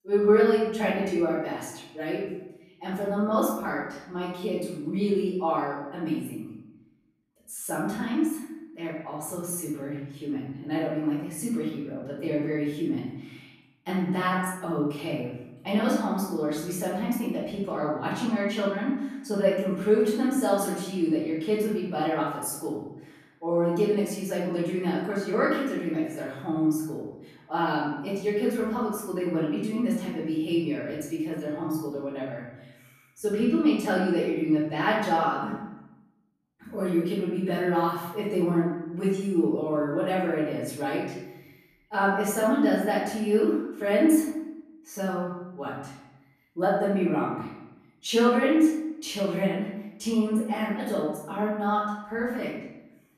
we're really trying to do our best, right? And for the most part my kids really are amazing. but sometimes they're also super human and I don't mean like a superhero but they are very human and that's okay. I know as homeschoolers, we sometimes think that people are watching our children so that can prove to themselves or to you that your kids would be better off at school, or give an excuse like, "Well, they're doing that." Of course, your kids are doing that because they're homeschooled. Um, if your kids were in public school, they wouldn't be doing this type of behavior. It's because they're homeschooled or whatever. So people may tell you that you're doing a bad job, or your kid would be better off if they weren't with you or whatever it is. Right? Um, if someone does that to you, friends, so. What? Let them be wrong. Children's children, teens, and adults are not perfect.